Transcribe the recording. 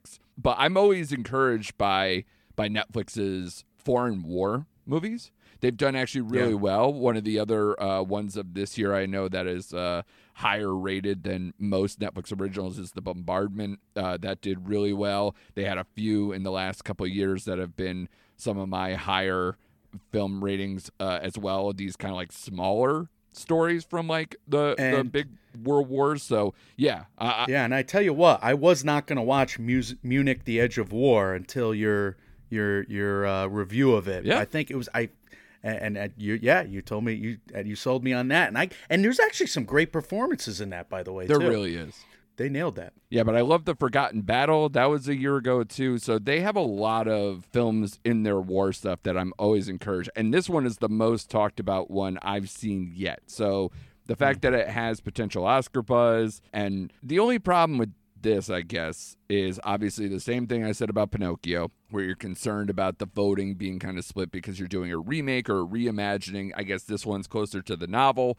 but i'm always encouraged by by netflix's foreign war movies they've done actually really yeah. well one of the other uh, ones of this year i know that is uh, higher rated than most netflix originals is the bombardment uh, that did really well they had a few in the last couple of years that have been some of my higher film ratings uh, as well these kind of like smaller stories from like the, and, the big world wars so yeah I, I, yeah and i tell you what i was not going to watch munich, munich the edge of war until your your your uh, review of it yeah. i think it was i and, and uh, you, yeah, you told me you uh, you sold me on that, and I and there's actually some great performances in that, by the way. There too. really is. They nailed that. Yeah, but I love the Forgotten Battle. That was a year ago too. So they have a lot of films in their war stuff that I'm always encouraged. And this one is the most talked about one I've seen yet. So the fact mm-hmm. that it has potential Oscar buzz and the only problem with this i guess is obviously the same thing i said about pinocchio where you're concerned about the voting being kind of split because you're doing a remake or a reimagining i guess this one's closer to the novel